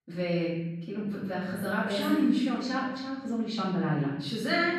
וכאילו, והחזרה אפשר בעצם... לי אפשר לישון. אפשר, אפשר לחזור לישון בלילה. שזה